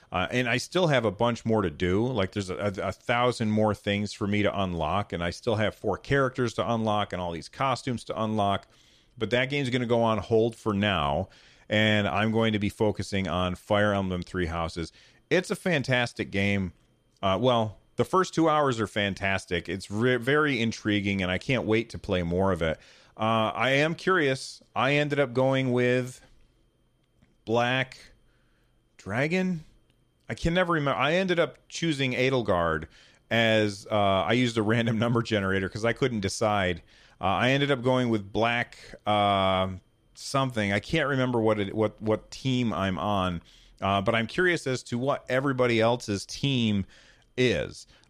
uh, and I still have a bunch more to do. Like there's a, a, a thousand more things for me to unlock, and I still have four characters to unlock and all these costumes to unlock. But that game's going to go on hold for now. And I'm going to be focusing on Fire Emblem Three Houses. It's a fantastic game. Uh, well, the first two hours are fantastic. It's re- very intriguing, and I can't wait to play more of it. Uh, I am curious. I ended up going with Black Dragon. I can never remember. I ended up choosing Edelgard as uh, I used a random number generator because I couldn't decide. Uh, I ended up going with Black uh, something. I can't remember what it, what what team I'm on. Uh, but i'm curious as to what everybody else's team is